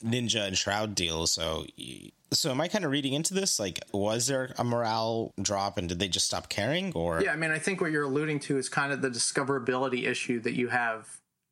ninja and shroud deal so y- so am i kind of reading into this like was there a morale drop and did they just stop caring or yeah i mean i think what you're alluding to is kind of the discoverability issue that you have